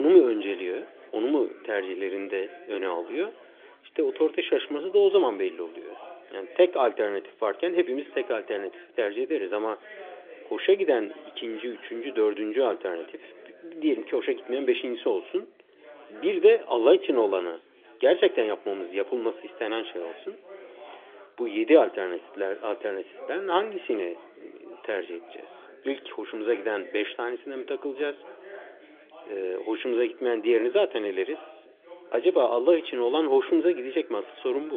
mu önceliyor? Onu mu tercihlerinde öne alıyor? İşte otorite şaşması da o zaman belli oluyor. Yani tek alternatif varken hepimiz tek alternatifi tercih ederiz ama hoşa giden ikinci, üçüncü, dördüncü alternatif, diyelim ki hoşa gitmeyen beşincisi olsun. Bir de Allah için olanı, gerçekten yapmamız, yapılması istenen şey olsun bu yedi alternatifler alternatiften hangisini tercih edeceğiz? İlk hoşumuza giden beş tanesinde mi takılacağız? Ee, hoşumuza gitmeyen diğerini zaten eleriz. Acaba Allah için olan hoşumuza gidecek mi? Asıl sorun